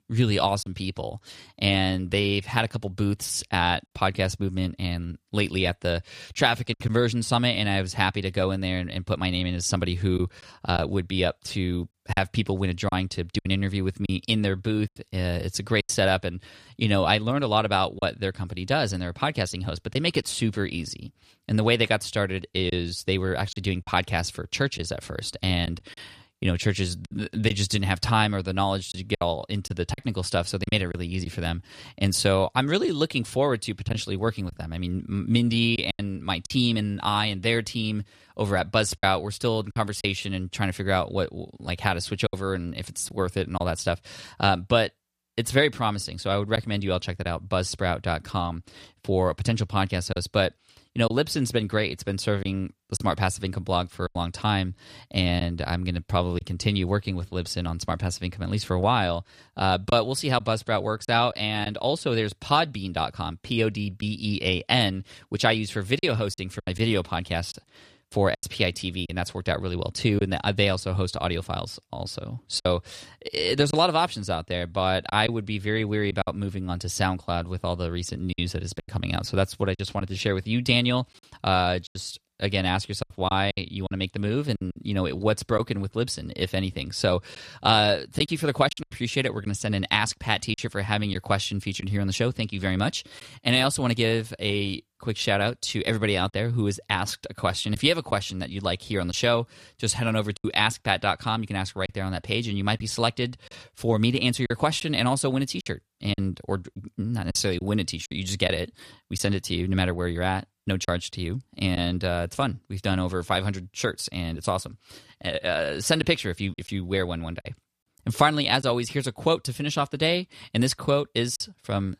really awesome people. And they've had a couple booths at Podcast Movement and lately at the Traffic and Conversion Summit. And I was happy to go in there and, and put my name in as somebody who uh, would be up to have people win a drawing to do an interview with me in their booth. Uh, it's a great setup. And, you know, I learned a lot about what their company does and they're a podcasting host, but they make it super easy. And the way they got started is they were actually doing podcasts for churches at first. And, you know, churches, they just didn't have time or the knowledge to get all into the technical stuff. So they made it really easy for them. And so I'm really looking forward to potentially working with them. I mean, Mindy and my team and I and their team over at Buzzsprout, we're still in conversation and trying to figure out what, like how to switch over and if it's worth it and all that stuff. Uh, but it's very promising. So I would recommend you all check that out, buzzsprout.com, for a potential podcast host. But you know, Lipson's been great. It's been serving the Smart Passive Income blog for a long time, and I'm going to probably continue working with Lipson on Smart Passive Income at least for a while. Uh, but we'll see how Buzzsprout works out. And also, there's Podbean.com, P-O-D-B-E-A-N, which I use for video hosting for my video podcast. For SPI TV, and that's worked out really well too. And they also host audio files, also. So it, there's a lot of options out there, but I would be very weary about moving on to SoundCloud with all the recent news that has been coming out. So that's what I just wanted to share with you, Daniel. Uh, just. Again, ask yourself why you want to make the move, and you know what's broken with Libsyn, if anything. So, uh, thank you for the question. I appreciate it. We're going to send an Ask Pat T-shirt for having your question featured here on the show. Thank you very much. And I also want to give a quick shout out to everybody out there who has asked a question. If you have a question that you'd like here on the show, just head on over to askpat.com. You can ask right there on that page, and you might be selected for me to answer your question and also win a T-shirt, and or not necessarily win a T-shirt. You just get it. We send it to you, no matter where you're at. No charge to you, and uh, it's fun. We've done over five hundred shirts, and it's awesome. Uh, send a picture if you if you wear one one day. And finally, as always, here's a quote to finish off the day. And this quote is from